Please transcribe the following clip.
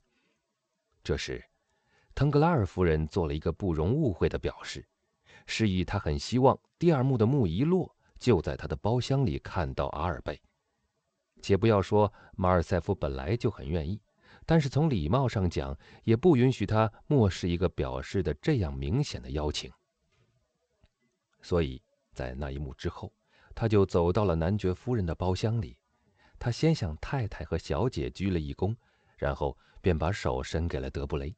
。这时，腾格拉尔夫人做了一个不容误会的表示，示意他很希望第二幕的幕一落，就在他的包厢里看到阿尔贝。且不要说马尔塞夫本来就很愿意，但是从礼貌上讲，也不允许他漠视一个表示的这样明显的邀请。所以在那一幕之后，他就走到了男爵夫人的包厢里。他先向太太和小姐鞠了一躬，然后便把手伸给了德布雷